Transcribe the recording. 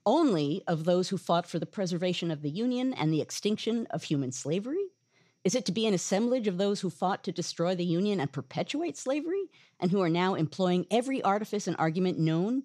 Only of those who fought for the preservation of the Union and the extinction of human slavery? Is it to be an assemblage of those who fought to destroy the Union and perpetuate slavery, and who are now employing every artifice and argument known